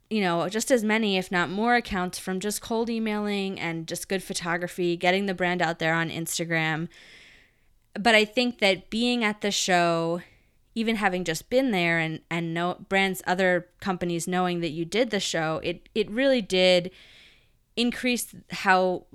you know, just as many if not more accounts from just cold emailing and just good photography, getting the brand out there on Instagram but i think that being at the show even having just been there and, and know brands other companies knowing that you did the show it, it really did increase how